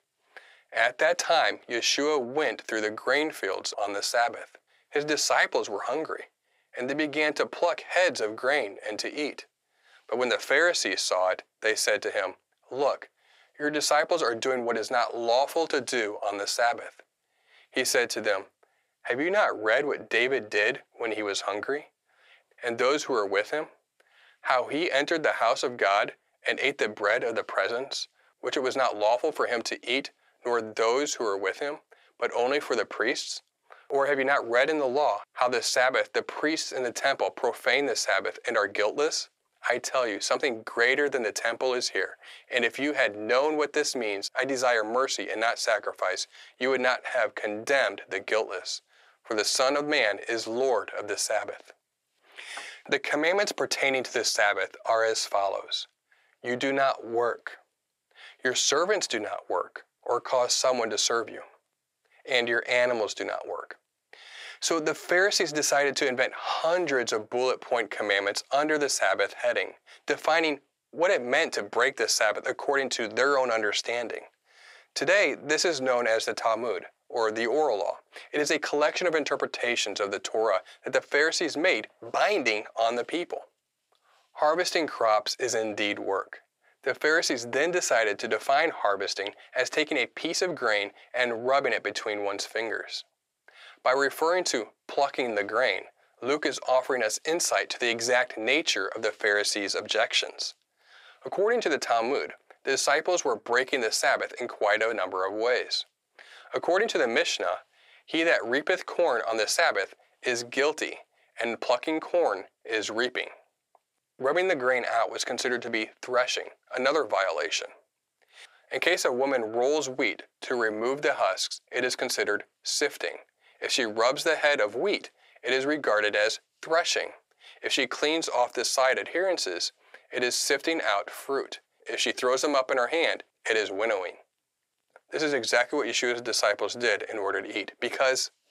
At that time, Yeshua went through the grain fields on the Sabbath. His disciples were hungry, and they began to pluck heads of grain and to eat. But when the Pharisees saw it, they said to him, Look, your disciples are doing what is not lawful to do on the Sabbath. He said to them, Have you not read what David did when he was hungry, and those who were with him? How he entered the house of God and ate the bread of the presence, which it was not lawful for him to eat, nor those who were with him, but only for the priests? Or have you not read in the law how the Sabbath, the priests in the temple profane the Sabbath and are guiltless? I tell you, something greater than the temple is here. And if you had known what this means, I desire mercy and not sacrifice, you would not have condemned the guiltless. For the Son of Man is Lord of the Sabbath. The commandments pertaining to the Sabbath are as follows You do not work. Your servants do not work or cause someone to serve you. And your animals do not work. So, the Pharisees decided to invent hundreds of bullet point commandments under the Sabbath heading, defining what it meant to break the Sabbath according to their own understanding. Today, this is known as the Talmud, or the Oral Law. It is a collection of interpretations of the Torah that the Pharisees made binding on the people. Harvesting crops is indeed work. The Pharisees then decided to define harvesting as taking a piece of grain and rubbing it between one's fingers. By referring to plucking the grain, Luke is offering us insight to the exact nature of the Pharisees' objections. According to the Talmud, the disciples were breaking the Sabbath in quite a number of ways. According to the Mishnah, he that reapeth corn on the Sabbath is guilty, and plucking corn is reaping. Rubbing the grain out was considered to be threshing, another violation. In case a woman rolls wheat to remove the husks, it is considered sifting. If she rubs the head of wheat, it is regarded as threshing. If she cleans off the side adherences, it is sifting out fruit. If she throws them up in her hand, it is winnowing. This is exactly what Yeshua's disciples did in order to eat, because